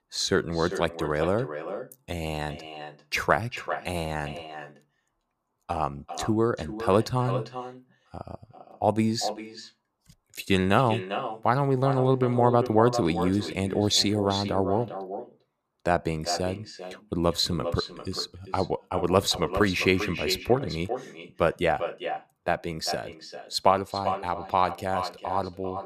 Certain words like derailer and trek and um, tour and peloton. Uh, all these. If you didn't know, why don't we learn a little bit more about the words that we use and or see around our world? That being said, would love some. App- is, I, w- I would love some appreciation by supporting me, but yeah. That being said, Spotify, Apple Podcast, Audible,